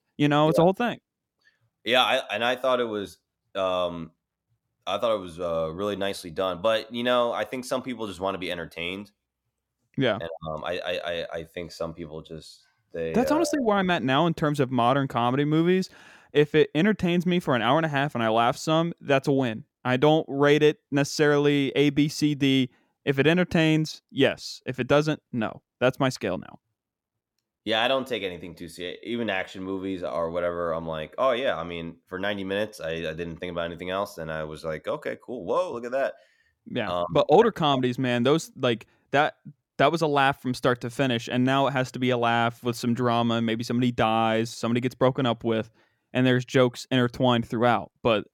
you know it's a yeah. whole thing yeah i and i thought it was um i thought it was uh, really nicely done but you know i think some people just want to be entertained yeah and, um, I, I i i think some people just they, that's uh, honestly where I'm at now in terms of modern comedy movies. If it entertains me for an hour and a half and I laugh some, that's a win. I don't rate it necessarily A, B, C, D. If it entertains, yes. If it doesn't, no. That's my scale now. Yeah, I don't take anything too seriously, even action movies or whatever. I'm like, oh, yeah. I mean, for 90 minutes, I, I didn't think about anything else. And I was like, okay, cool. Whoa, look at that. Yeah. Um, but older comedies, man, those, like, that that was a laugh from start to finish and now it has to be a laugh with some drama maybe somebody dies somebody gets broken up with and there's jokes intertwined throughout but